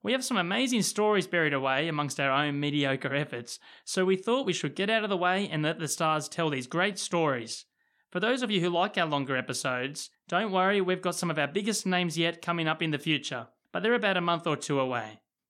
We have some amazing stories buried away amongst our own mediocre efforts, so we thought we should get out of the way and let the stars tell these great stories. For those of you who like our longer episodes, don't worry, we've got some of our biggest names yet coming up in the future, but they're about a month or two away.